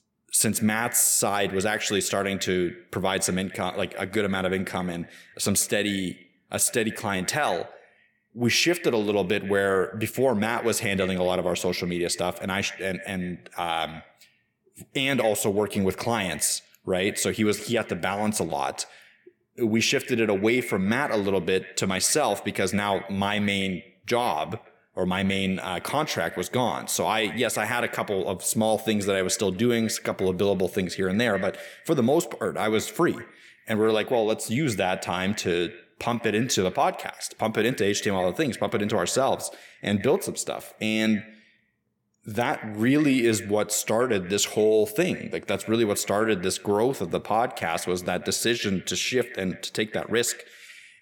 since matt's side was actually starting to provide some income like a good amount of income and some steady a steady clientele we shifted a little bit where before matt was handling a lot of our social media stuff and i sh- and and um and also working with clients right so he was he had to balance a lot we shifted it away from matt a little bit to myself because now my main job or my main uh, contract was gone so i yes i had a couple of small things that i was still doing a couple of billable things here and there but for the most part i was free and we we're like well let's use that time to Pump it into the podcast, pump it into HTML, all the things, pump it into ourselves and build some stuff. And that really is what started this whole thing. Like, that's really what started this growth of the podcast was that decision to shift and to take that risk